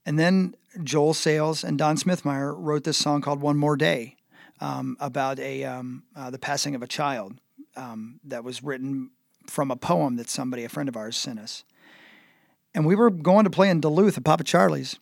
And then Joel Sales and Don Smithmeyer wrote this song called One More Day um, about a um, uh, the passing of a child um, that was written. From a poem that somebody, a friend of ours, sent us. And we were going to play in Duluth at Papa Charlie's.